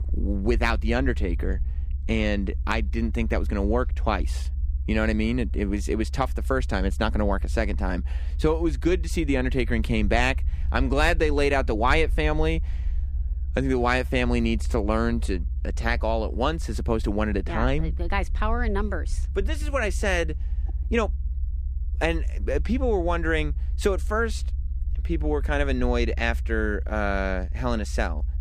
without the undertaker and i didn't think that was going to work twice you know what i mean it, it, was, it was tough the first time it's not going to work a second time so it was good to see the undertaker and came back i'm glad they laid out the wyatt family i think the wyatt family needs to learn to attack all at once as opposed to one at a yeah. time the guys power and numbers but this is what i said you know and people were wondering so at first people were kind of annoyed after uh, Hell in a cell